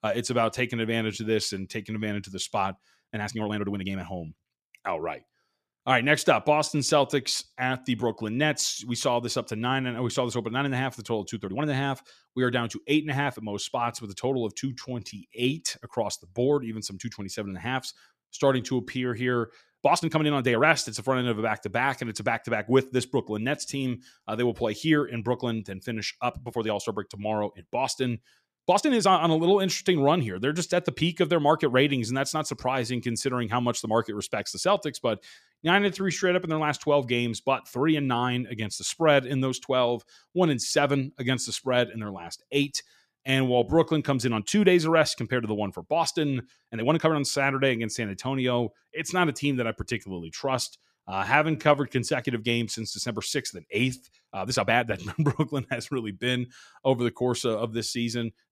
uh, it's about taking advantage of this and taking advantage of the spot and asking Orlando to win a game at home outright all right next up boston celtics at the brooklyn nets we saw this up to nine and we saw this open nine and a half the total of 231 and a half we are down to eight and a half at most spots with a total of 228 across the board even some 227 and a halfs starting to appear here boston coming in on a day of rest it's a front end of a back-to-back and it's a back-to-back with this brooklyn nets team uh, they will play here in brooklyn and finish up before the all-star break tomorrow in boston Boston is on a little interesting run here. They're just at the peak of their market ratings, and that's not surprising considering how much the market respects the Celtics. But nine and three straight up in their last twelve games, but three and nine against the spread in those twelve. One and seven against the spread in their last eight. And while Brooklyn comes in on two days of rest compared to the one for Boston, and they won a cover on Saturday against San Antonio. It's not a team that I particularly trust. Uh, haven't covered consecutive games since December sixth and eighth. Uh, this is how bad that Brooklyn has really been over the course of, of this season.